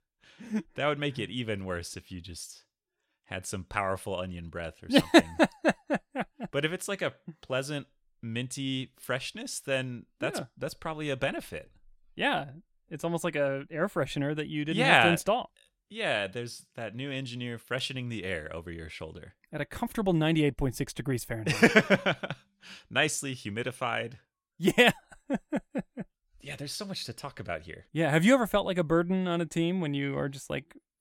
That would make it even worse if you just had some powerful onion breath or something. but if it's like a pleasant minty freshness, then that's yeah. that's probably a benefit. Yeah, it's almost like a air freshener that you didn't yeah. have to install. Yeah, there's that new engineer freshening the air over your shoulder at a comfortable 98.6 degrees Fahrenheit, nicely humidified. Yeah. Yeah, there's so much to talk about here. Yeah, have you ever felt like a burden on a team when you are just like